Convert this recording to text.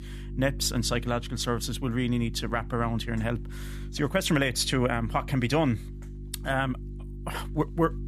NIPS and psychological services will really need to wrap around here and help. So your question relates to um, what can be done. Um, we're we're